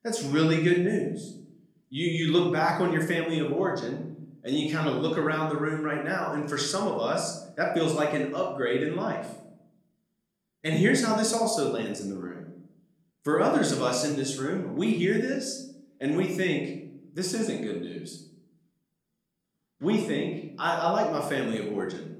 that's really good news. You, you look back on your family of origin and you kind of look around the room right now, and for some of us, that feels like an upgrade in life. And here's how this also lands in the room. For others of us in this room, we hear this and we think, this isn't good news. We think, I, I like my family of origin.